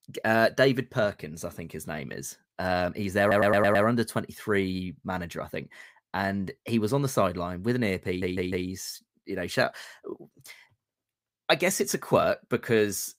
Uh, David Perkins, I think his name is. um He's their under twenty three manager, I think, and he was on the sideline with an earpiece. You know, shout. I guess it's a quirk